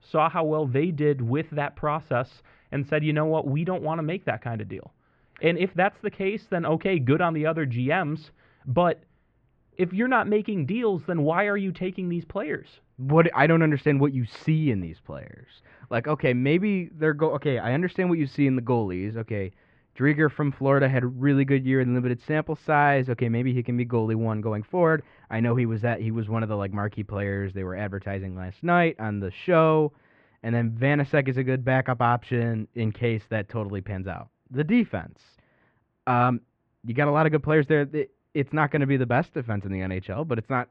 saw how well they did with that process, and said, you know what, we don't want to make that kind of deal. And if that's the case, then okay, good on the other GMs, but. If you're not making deals then why are you taking these players? What I don't understand what you see in these players. Like okay, maybe they're go okay, I understand what you see in the goalies. Okay. Drieger from Florida had a really good year in limited sample size. Okay, maybe he can be goalie one going forward. I know he was that he was one of the like marquee players they were advertising last night on the show. And then Vanasek is a good backup option in case that totally pans out. The defense. Um you got a lot of good players there they, it's not going to be the best defense in the NHL but it's not